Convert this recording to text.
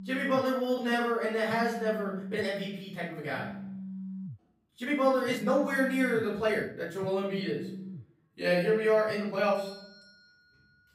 Jimmy Butler will never and has never been an MVP type of a guy. Jimmy Butler is nowhere near the player that Joel Embiid is. Yet here we are in the playoffs,